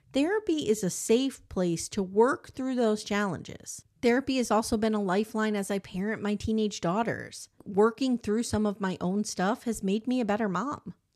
Therapy is a safe place to work through those challenges. Therapy has also been a lifeline as I parent my teenage daughters. Working through some of my own stuff has made me a better mom